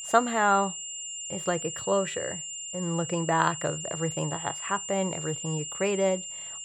somehow it's like a closure in looking back of everything that has happened, everything you created,